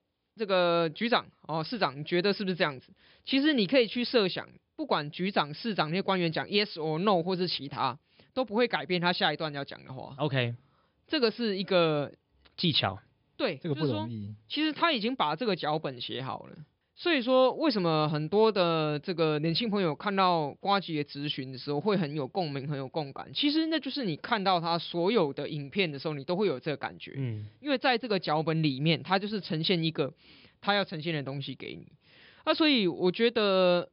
，这个局长哦，市长，你觉得是不是这样子？”其实你可以去设想，不管局长、市长那些官员讲 yes or no，或是其他，都不会改变他下一段要讲的话。OK，这个是一个技巧。对，这个不容易。其实他已经把这个脚本写好了。所以说，为什么很多的这个年轻朋友看到瓜姐的直询的时候会很有共鸣、很有共感？其实那就是你看到他所有的影片的时候，你都会有这个感觉。嗯，因为在这个脚本里面，他就是呈现一个他要呈现的东西给你。那、啊、所以我觉得